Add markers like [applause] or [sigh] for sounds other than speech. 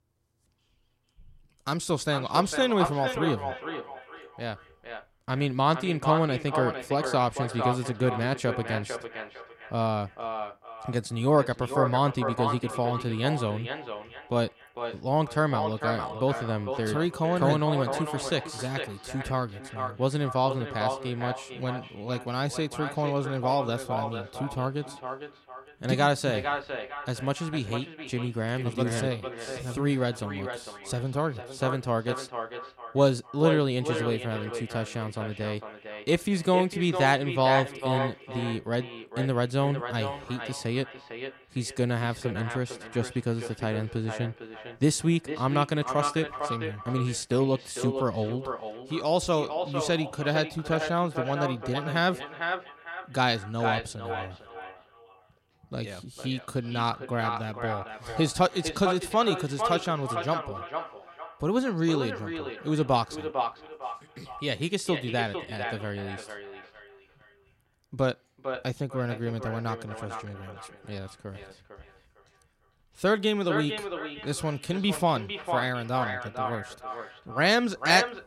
I'm still staying I'm staying away from all three of them. Yeah. I mean Monty and Cohen I think are flex options because it's a good matchup against uh, against New York. I prefer Monty because he could fall into the end zone, but long-term outlook, I, both of them they Terry Cohen, Cohen had, only went 2 for 6. Exactly, 2 targets, man. Wasn't involved in the passing game much. When like when I say Tariq Cohen wasn't involved, that's what I mean. 2 targets. And Dude. I got to say as much as we hate Jimmy Graham, I the dude to had say, three seven, red zone looks. Seven targets. Seven targets. Was literally inches away from having two touchdowns on the day. If he's going to be that involved in the red in the red zone, I hate to say it. He's gonna have some interest just because it's a tight end position. This week, I'm not gonna trust it. Same here. I mean he still looked super old. He also you said he could have had two touchdowns. The one that he didn't have, guy has no ups anymore. Like yeah. he could not grab that ball. His tu- its cause it's funny because his touchdown was a jump ball, but it wasn't really a jump ball. It was a box out. [clears throat] yeah, he could still do that at the very least. But I think we're in agreement that we're not going to trust Jimmy Graham this week. Yeah, that's correct. Third game of the week. This one can be fun for Aaron Donald at the worst. Rams at